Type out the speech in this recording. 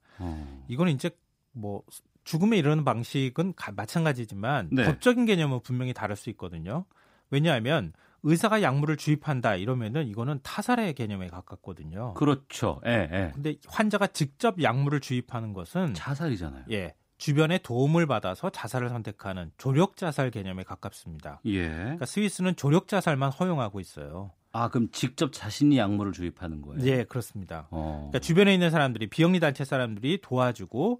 음. 이거는 이제 뭐 죽음에 이르는 방식은 가, 마찬가지지만 네. 법적인 개념은 분명히 다를 수 있거든요. 왜냐하면 의사가 약물을 주입한다 이러면은 이거는 타살의 개념에 가깝거든요. 그렇죠. 그런데 환자가 직접 약물을 주입하는 것은 자살이잖아요. 예. 주변에 도움을 받아서 자살을 선택하는 조력 자살 개념에 가깝습니다. 예. 그러니까 스위스는 조력 자살만 허용하고 있어요. 아, 그럼 직접 자신이 약물을 주입하는 거예요? 네, 예, 그렇습니다. 어. 그러니까 주변에 있는 사람들이, 비영리단체 사람들이 도와주고,